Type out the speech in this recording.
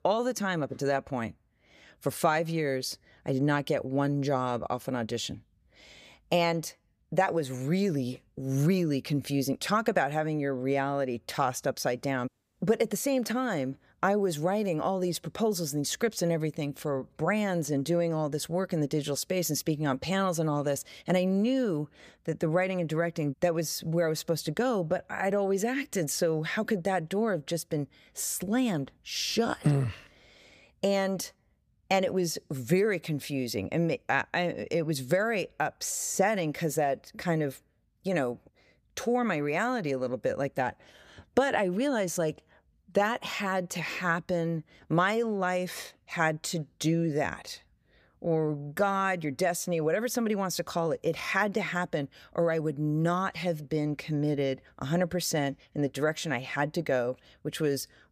all the time up until that point. For five years, I did not get one job off an audition. And that was really, really confusing. Talk about having your reality tossed upside down. But at the same time, I was writing all these proposals and these scripts and everything for brands and doing all this work in the digital space and speaking on panels and all this and I knew that the writing and directing that was where I was supposed to go but I'd always acted so how could that door have just been slammed shut mm. and and it was very confusing and it was very upsetting cuz that kind of you know tore my reality a little bit like that but I realized like that had to happen my life had to do that or god your destiny whatever somebody wants to call it it had to happen or i would not have been committed 100% in the direction i had to go which was